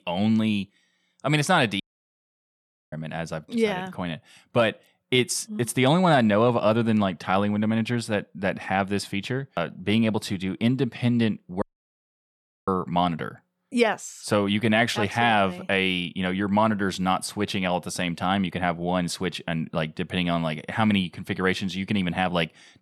only i mean it's not a de environment as i've decided yeah. to coin it but it's mm-hmm. it's the only one i know of other than like tiling window managers that that have this feature uh, being able to do independent workspaces per monitor Yes. So you can actually Absolutely. have a you know your monitors not switching all at the same time. You can have one switch and like depending on like how many configurations you can even have like